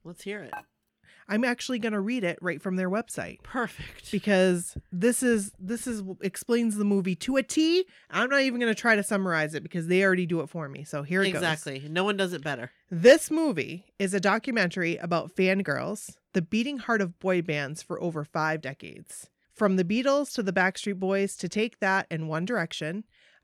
let's hear it I'm actually going to read it right from their website. Perfect. Because this is this is explains the movie to a T. I'm not even going to try to summarize it because they already do it for me. So here it exactly. goes. Exactly. No one does it better. This movie is a documentary about fangirls, the beating heart of boy bands for over 5 decades. From the Beatles to the Backstreet Boys to Take That in One Direction,